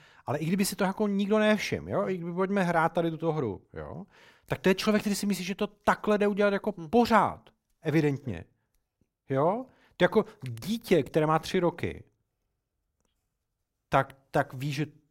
Ale i kdyby si to jako nikdo nevšiml, jo? i kdyby pojďme hrát tady tuto hru, jo? tak to je člověk, který si myslí, že to takhle jde udělat jako mm. pořád, evidentně. Jo? To jako dítě, které má tři roky, tak, tak ví, že